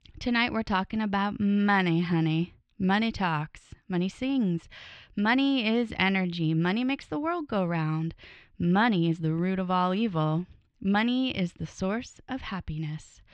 Tonight we're talking about money, honey. Money talks, money sings. Money is energy, money makes the world go round. Money is the root of all evil. Money is the source of happiness.